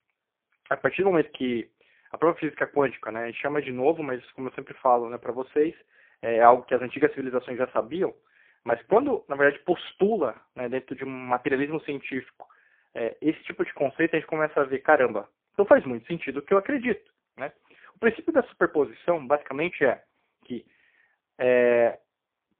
a partir do momento que a própria física quântica né chama de novo mas como eu sempre falo né para vocês é algo que as antigas civilizações já sabiam mas quando na verdade postula né, dentro de um materialismo científico é, esse tipo de conceito a gente começa a ver caramba então faz muito sentido o que eu acredito né o princípio da superposição basicamente é que é,